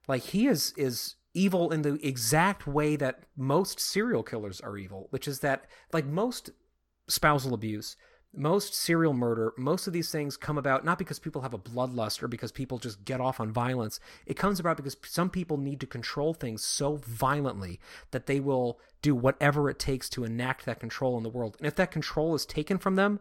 like he is is evil in the exact way that most serial killers are evil, which is that like most spousal abuse. Most serial murder, most of these things come about not because people have a bloodlust or because people just get off on violence. It comes about because some people need to control things so violently that they will do whatever it takes to enact that control in the world. And if that control is taken from them